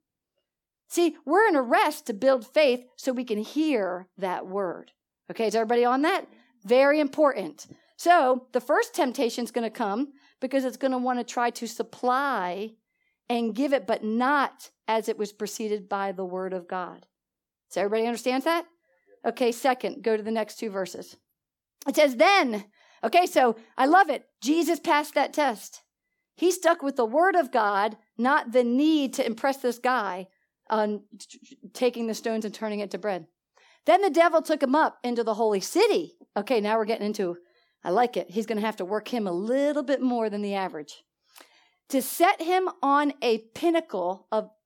See, we're in a rest to build faith so we can hear that word. Okay, is everybody on that? Very important. So the first temptation is going to come because it's going to want to try to supply and give it, but not as it was preceded by the word of God. So everybody understands that? Okay, second, go to the next two verses. It says, then. Okay, so I love it. Jesus passed that test. He stuck with the word of God, not the need to impress this guy. On t- t- taking the stones and turning it to bread. Then the devil took him up into the holy city. Okay, now we're getting into, I like it. He's gonna have to work him a little bit more than the average. To set him on a pinnacle of